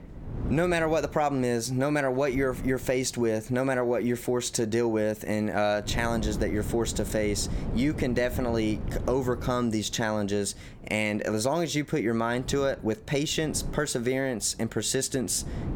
no matter what the problem is, no matter what you're you're faced with, no matter what you're forced to deal with and uh, challenges that you're forced to face, you can definitely overcome these challenges. And as long as you put your mind to it, with patience, perseverance, and persistence